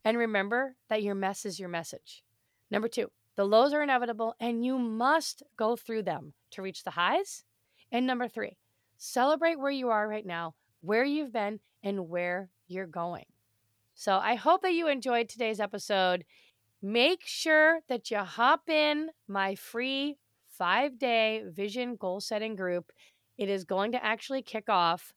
and remember that your mess is your message. Number two, the lows are inevitable and you must go through them to reach the highs. And number three, celebrate where you are right now, where you've been. And where you're going. So, I hope that you enjoyed today's episode. Make sure that you hop in my free five day vision goal setting group. It is going to actually kick off